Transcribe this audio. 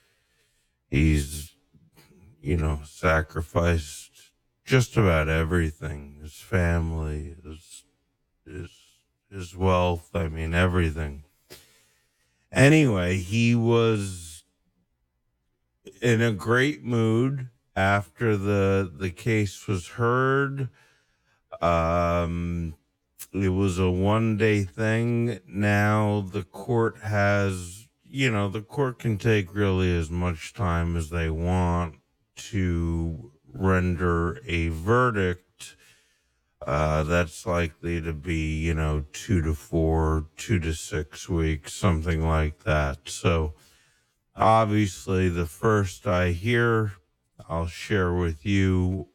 He's, you know, sacrificed just about everything, his family, his, his, his wealth, I mean, everything. Anyway, he was in a great mood after the, the case was heard. Um, it was a one-day thing. Now the court has, you know, the court can take really as much time as they want to render a verdict uh, that's likely to be, you know, two to four, two to six weeks, something like that. So obviously the first I hear, I'll share with you